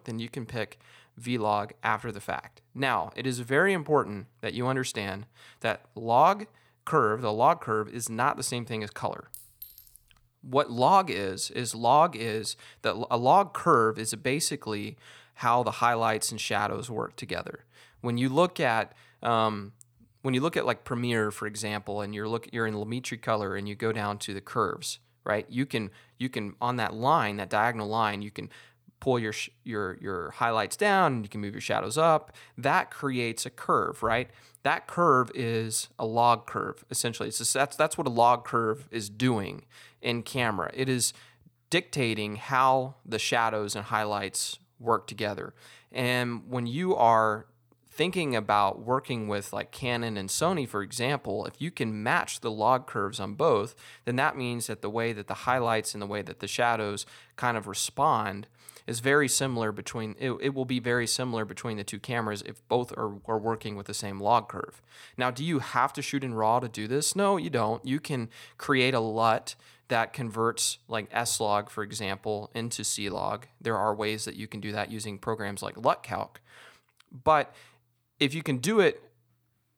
then you can pick V-Log after the fact. Now it is very important that you understand that log curve. The log curve is not the same thing as color. What log is is log is that a log curve is basically how the highlights and shadows work together. When you look at um, when you look at like Premiere for example, and you're look you're in Lumetri Color and you go down to the curves. Right, you can you can on that line that diagonal line you can pull your sh- your your highlights down, you can move your shadows up, that creates a curve. Right, that curve is a log curve essentially, so that's that's what a log curve is doing in camera, it is dictating how the shadows and highlights work together, and when you are Thinking about working with like Canon and Sony, for example, if you can match the log curves on both, then that means that the way that the highlights and the way that the shadows kind of respond is very similar between. It, it will be very similar between the two cameras if both are, are working with the same log curve. Now, do you have to shoot in RAW to do this? No, you don't. You can create a LUT that converts like S log, for example, into C log. There are ways that you can do that using programs like LUT Calc, but if you can do it